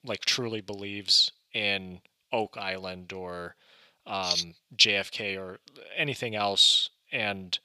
like truly believes in Oak Island or um, JFK or anything else and